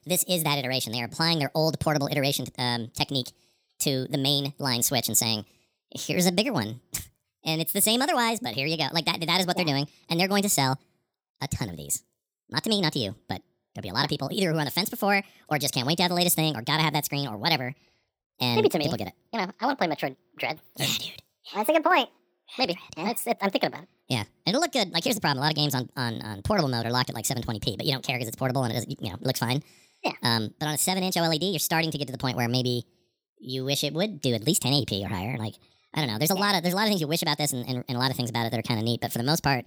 this is that iteration. They are applying their old portable iteration um, technique to the main line switch and saying, here's a bigger one. and it's the same otherwise, but here you go. Like that, that is what yeah. they're doing. And they're going to sell. A ton of these, not to me, not to you, but there'll be a lot of people either who are on the fence before or just can't wait to have the latest thing, or got to have that screen, or whatever. And maybe to people me, people get it. You know, I want to play Metroid Dread. Yeah, dude, yeah. Well, that's a good point. Yeah, maybe dread, yeah. it's, it, I'm thinking about it. Yeah, and it'll look good. Like, here's the problem: a lot of games on on on portable mode are locked at like 720p, but you don't care because it's portable and it doesn't. You know, it looks fine. Yeah. Um. But on a seven inch OLED, you're starting to get to the point where maybe you wish it would do at least 1080p or higher. Like, I don't know. There's a yeah. lot of there's a lot of things you wish about this and, and, and a lot of things about it that are kind of neat. But for the most part,